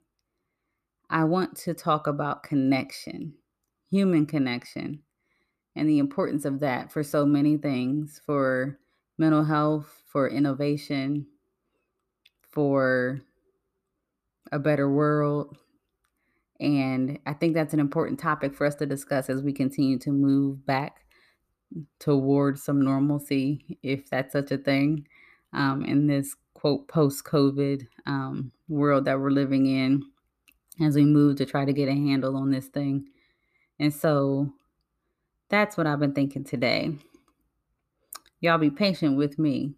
I want to talk about connection, human connection, and the importance of that for so many things for mental health, for innovation. For a better world. And I think that's an important topic for us to discuss as we continue to move back towards some normalcy, if that's such a thing, um, in this quote post COVID um, world that we're living in, as we move to try to get a handle on this thing. And so that's what I've been thinking today. Y'all be patient with me,